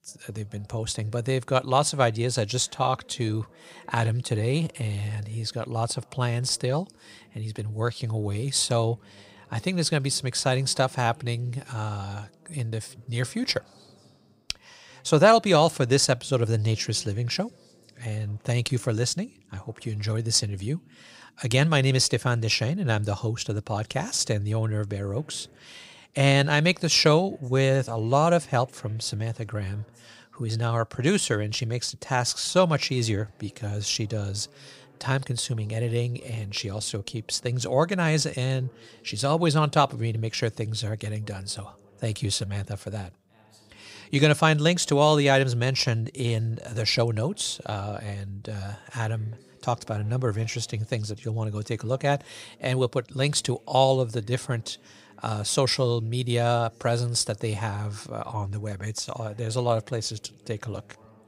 they've been posting. But they've got lots of ideas. I just talked to Adam today, and he's got lots of plans still, and he's been working away. So. I think there's going to be some exciting stuff happening uh, in the f- near future. So, that'll be all for this episode of the Nature's Living Show. And thank you for listening. I hope you enjoyed this interview. Again, my name is Stéphane Deshane, and I'm the host of the podcast and the owner of Bear Oaks. And I make the show with a lot of help from Samantha Graham, who is now our producer. And she makes the task so much easier because she does. Time-consuming editing, and she also keeps things organized, and she's always on top of me to make sure things are getting done. So, thank you, Samantha, for that. You're going to find links to all the items mentioned in the show notes, uh, and uh, Adam talked about a number of interesting things that you'll want to go take a look at, and we'll put links to all of the different uh, social media presence that they have uh, on the web. It's uh, there's a lot of places to take a look